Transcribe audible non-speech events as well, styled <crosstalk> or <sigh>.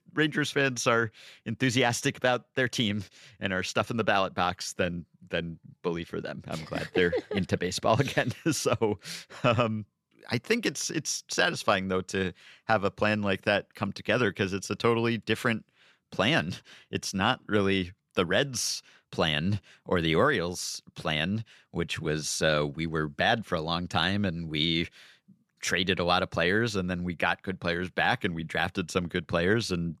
Rangers fans are enthusiastic about their team and are stuff in the ballot box, then then bully for them. I'm glad they're <laughs> into baseball again. <laughs> so, um I think it's it's satisfying though to have a plan like that come together because it's a totally different. Plan. It's not really the Reds' plan or the Orioles' plan, which was uh, we were bad for a long time and we traded a lot of players and then we got good players back and we drafted some good players. And